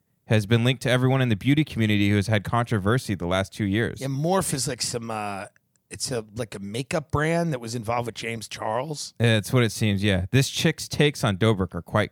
Has been linked to everyone in the beauty community who has had controversy the last two years. Yeah, Morphe is like some. Uh, it's a, like a makeup brand that was involved with James Charles. Yeah, that's what it seems. Yeah, this chick's takes on Dobrik are